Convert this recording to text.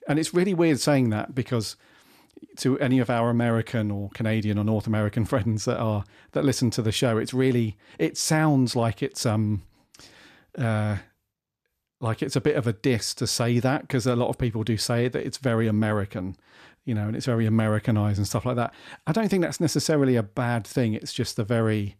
and it's really weird saying that because to any of our American or Canadian or North American friends that are that listen to the show, it's really it sounds like it's um uh, like it's a bit of a diss to say that because a lot of people do say it, that it's very American you know and it's very americanized and stuff like that i don't think that's necessarily a bad thing it's just the very